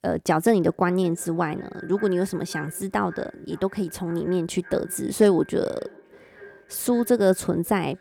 呃，矫正你的观念之外呢，如果你有什么想知道的，也都可以从里面去得知。所以我觉得。书这个存在